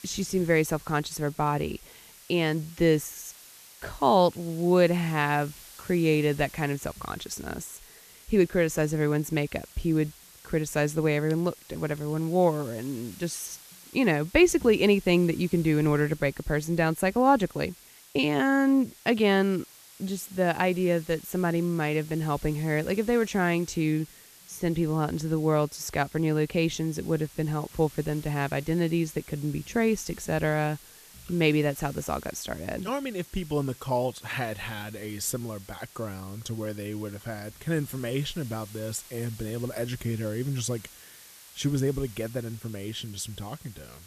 She seemed very self conscious of her body and this cult would have created that kind of self-consciousness he would criticize everyone's makeup he would criticize the way everyone looked at what everyone wore and just you know basically anything that you can do in order to break a person down psychologically and again just the idea that somebody might have been helping her like if they were trying to send people out into the world to scout for new locations it would have been helpful for them to have identities that couldn't be traced etc maybe that's how this all got started no oh, i mean if people in the cult had had a similar background to where they would have had kind of information about this and been able to educate her even just like she was able to get that information just from talking to